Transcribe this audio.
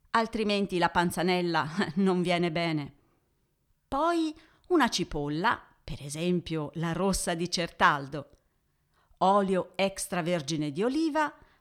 altrimenti la panzanella non viene bene. Poi una cipolla, per esempio la rossa di Certaldo. Olio extravergine di oliva,